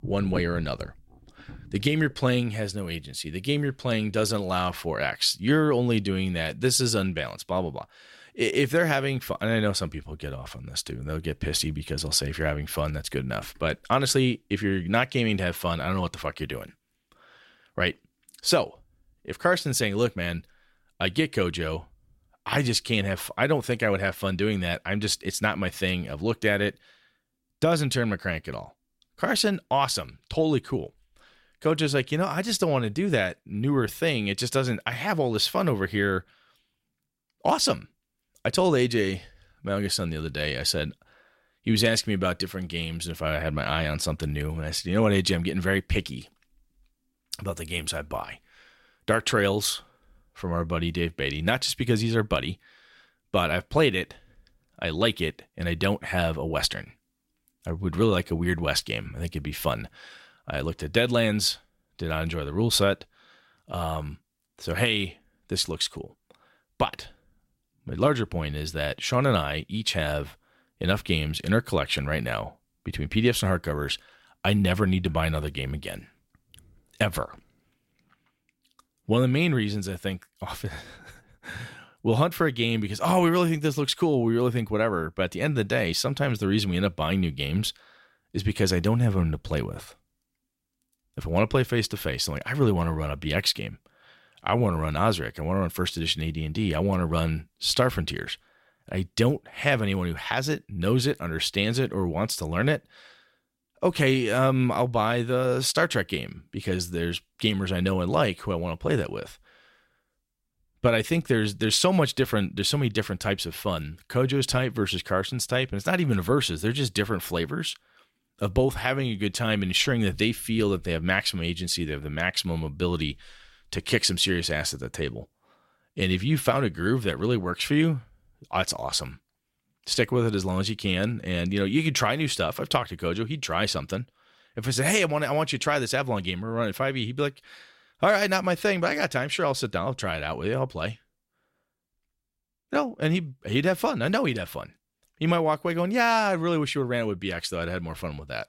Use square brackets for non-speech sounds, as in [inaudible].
one way or another. The game you're playing has no agency. The game you're playing doesn't allow for X. You're only doing that. This is unbalanced, blah, blah, blah. If they're having fun, and I know some people get off on this, too, and they'll get pissy because they'll say, if you're having fun, that's good enough. But honestly, if you're not gaming to have fun, I don't know what the fuck you're doing. Right? So... If Carson's saying, look, man, I get Kojo. I just can't have, I don't think I would have fun doing that. I'm just, it's not my thing. I've looked at it. Doesn't turn my crank at all. Carson, awesome. Totally cool. Kojo's like, you know, I just don't want to do that newer thing. It just doesn't, I have all this fun over here. Awesome. I told AJ, my youngest son, the other day, I said, he was asking me about different games and if I had my eye on something new. And I said, you know what, AJ, I'm getting very picky about the games I buy. Dark Trails from our buddy Dave Beatty, not just because he's our buddy, but I've played it, I like it, and I don't have a Western. I would really like a weird West game. I think it'd be fun. I looked at Deadlands, did not enjoy the rule set. Um, so, hey, this looks cool. But my larger point is that Sean and I each have enough games in our collection right now between PDFs and hardcovers. I never need to buy another game again. Ever one of the main reasons i think often [laughs] we'll hunt for a game because oh we really think this looks cool we really think whatever but at the end of the day sometimes the reason we end up buying new games is because i don't have them to play with if i want to play face to face i'm like i really want to run a bx game i want to run osric i want to run first edition ad&d i want to run star frontiers i don't have anyone who has it knows it understands it or wants to learn it Okay, um, I'll buy the Star Trek game because there's gamers I know and like who I want to play that with. But I think there's there's so much different there's so many different types of fun. Kojo's type versus Carson's type, and it's not even versus; they're just different flavors of both having a good time and ensuring that they feel that they have maximum agency, they have the maximum ability to kick some serious ass at the table. And if you found a groove that really works for you, that's oh, awesome stick with it as long as you can and you know you could try new stuff I've talked to kojo he'd try something if I said, hey i want to, I want you to try this Avalon gamer running 5 e he'd be like all right not my thing but I got time sure I'll sit down I'll try it out with you I'll play no and he he'd have fun I know he'd have fun he might walk away going yeah I really wish you were ran it with bx though I'd have had more fun with that